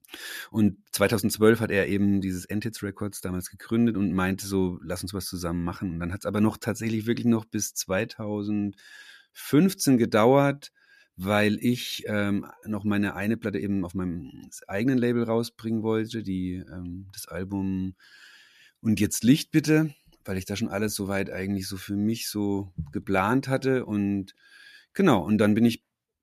Und 2012 hat er eben dieses Entits Records damals gegründet und meinte so, lass uns was zusammen machen. Und dann hat es aber noch tatsächlich wirklich noch bis 2000... 15 gedauert, weil ich ähm, noch meine eine Platte eben auf meinem eigenen Label rausbringen wollte, die, ähm, das Album Und jetzt Licht, bitte, weil ich da schon alles soweit eigentlich so für mich so geplant hatte. Und genau, und dann bin ich